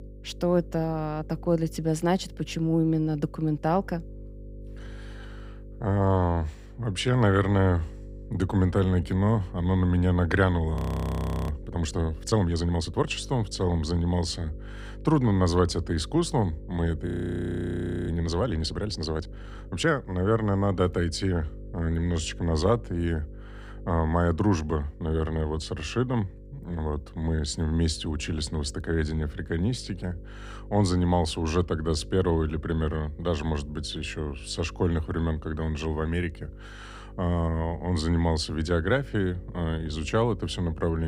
Что это такое для тебя значит? Почему именно документалка? А, вообще, наверное, документальное кино, оно на меня нагрянуло, потому что в целом я занимался творчеством, в целом занимался. Трудно назвать это искусством. Мы это и не называли, и не собирались называть. Вообще, наверное, надо отойти немножечко назад и моя дружба, наверное, вот с Рашидом. Вот, мы с ним вместе учились на востоковедении африканистики. Он занимался уже тогда с первого или, примеру, даже, может быть, еще со школьных времен, когда он жил в Америке. Он занимался видеографией, изучал это все